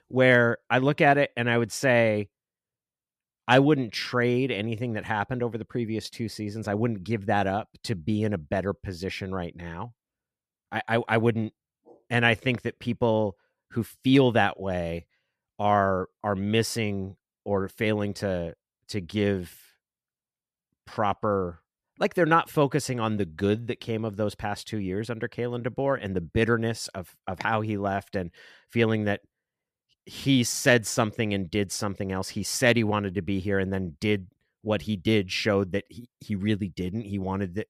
where I look at it and I would say I wouldn't trade anything that happened over the previous two seasons. I wouldn't give that up to be in a better position right now. I I, I wouldn't and I think that people who feel that way are are missing or failing to to give proper, like they're not focusing on the good that came of those past two years under Kalen DeBoer and the bitterness of, of how he left and feeling that he said something and did something else. He said he wanted to be here and then did what he did showed that he, he really didn't. He wanted that.